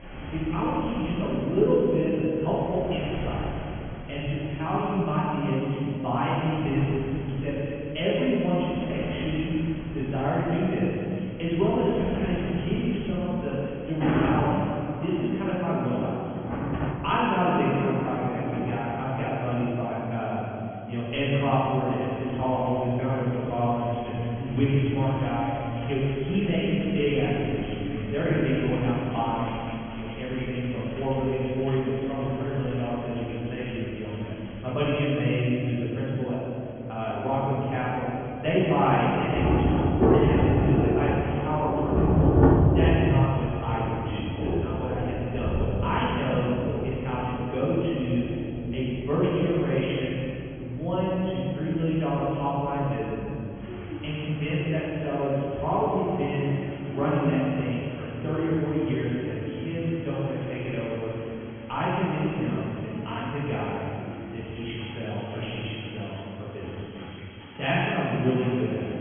is I want to give you just a little bit of helpful insight as to how you might be able to buy a business and some steps that everyone should take should you desire to do this as well as t- kind of just give you some of the the reality this is kind of my wheelhouse i'm not a big time private equity guy i've got buddies like um, you know ed crawford at kotala holdings founder of kotala and just a wicked smart guy you know he makes big acquisitions i mean they're going to be going out and buying you know everything from 4 million to 40 to probably 100 million dollar businesses maybe even beyond that my buddy jim mays who's a principal at Rockland Capital, they buy, they make just massive deals. They buy power plants. That's not what I do. That's not what I have done. What I know is how to go to a first generation, one to $3 million top line business and convince that seller that's probably been running that thing for 30 or 40 years and has kids that don't want to take it over. I convince him that I'm the guy. That he should sell or she should sell her business to. That's what I'm really good at.